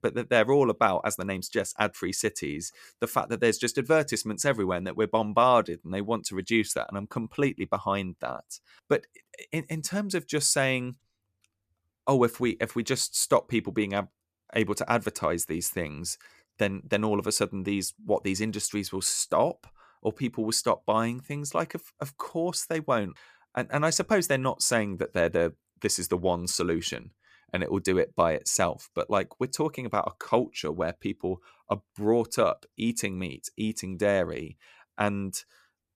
but that they're all about, as the name suggests, Ad Free Cities. The fact that there's just advertisements everywhere and that we're bombarded, and they want to reduce that. And I'm completely behind that. But in in terms of just saying, oh, if we if we just stop people being ab- able to advertise these things then then all of a sudden these what these industries will stop or people will stop buying things like of, of course they won't and and i suppose they're not saying that they're the this is the one solution and it will do it by itself but like we're talking about a culture where people are brought up eating meat eating dairy and